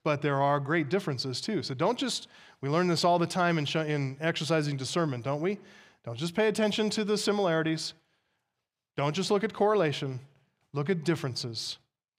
but there are great differences too. So don't just, we learn this all the time in, in exercising discernment, don't we? Don't just pay attention to the similarities. Don't just look at correlation. Look at differences.